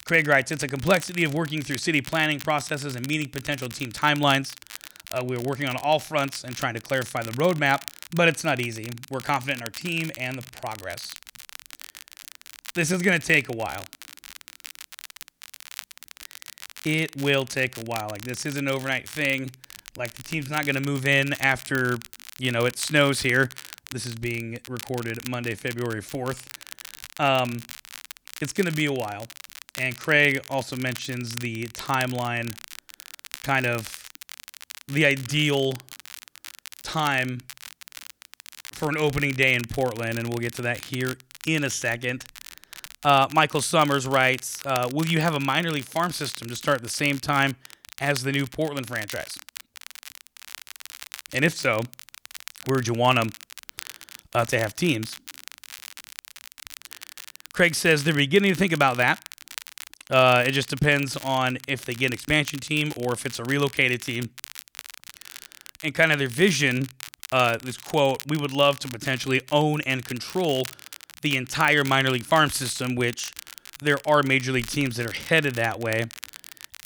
Craig writes, It's a complexity of working through city planning processes and meeting potential team timelines. Uh, We're working on all fronts and trying to clarify the roadmap, but it's not easy. We're confident in our team and the progress. This is going to take a while. It will take a while. Like, this is an overnight thing. Like, the team's not going to move in after, you know, it snows here. This is being recorded Monday, February 4th. Um, it's going to be a while. And Craig also mentions the timeline, kind of the ideal time for an opening day in Portland. And we'll get to that here in a second. Uh, michael summers writes uh, will you have a minor league farm system to start at the same time as the new portland franchise and if so where would you want them uh, to have teams craig says they're beginning to think about that uh, it just depends on if they get an expansion team or if it's a relocated team and kind of their vision this uh, quote we would love to potentially own and control the entire minor league farm system, which there are major league teams that are headed that way.